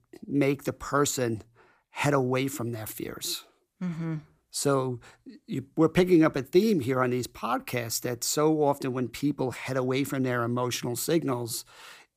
make the person head away from their fears. hmm so, you, we're picking up a theme here on these podcasts that so often when people head away from their emotional signals,